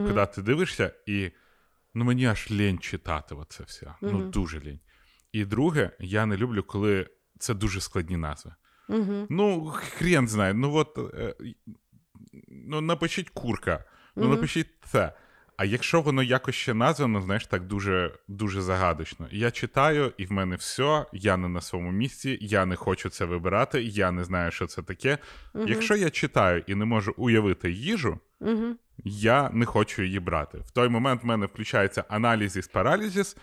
коли ти дивишся, і ну мені аж лень читати оце все, mm-hmm. ну дуже лень. І друге, я не люблю, коли це дуже складні назви. Mm-hmm. Ну, хрен знає, ну от е, ну, напишіть курка, mm-hmm. ну напишіть це. А якщо воно якось ще названо, знаєш, так дуже, дуже загадочно. Я читаю, і в мене все, я не на своєму місці, я не хочу це вибирати, я не знаю, що це таке. Mm-hmm. Якщо я читаю і не можу уявити їжу, mm-hmm. Я не хочу її брати. В той момент в мене включається аналізіс із паралізіс,